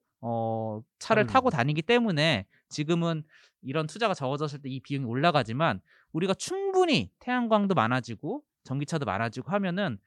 어, 차를 타고 다니기 때문에, 지금은 이런 투자가 적어졌을 때이 비용이 올라가지만, 우리가 충분히 태양광도 많아지고, 전기차도 많아지고 하면은